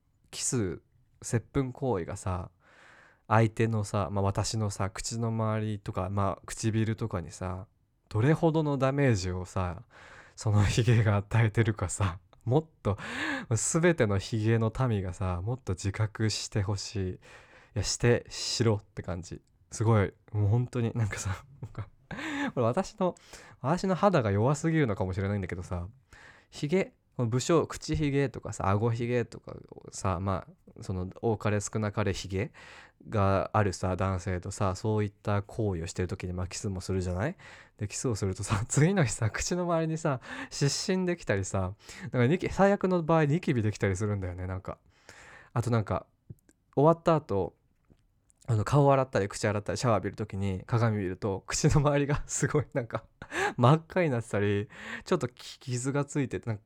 キス接吻行為がさ相手のさ私のさ口の周りとか唇とかにさどれほどのダメージをさそのひげが与えてるかさもっと全てのひげの民がさもっと自覚してほしい。いやしててろって感じすごい、もう本当になんかさ、私の、私の肌が弱すぎるのかもしれないんだけどさ、ヒゲ、武将、口ヒゲとかさ、顎ヒゲとかさ、まあ、その、多かれ少なかれヒゲがあるさ、男性とさ、そういった行為をしてるときに、まあ、キスもするじゃないで、キスをするとさ、次の日さ、口の周りにさ、失神できたりさ、なんかニキ最悪の場合、ニキビできたりするんだよね、なんか。あとなんか、終わった後、あの顔を洗ったり口を洗ったりシャワー浴びる時に鏡見ると口の周りがすごいなんか 真っ赤になってたりちょっと傷がついて,てなんか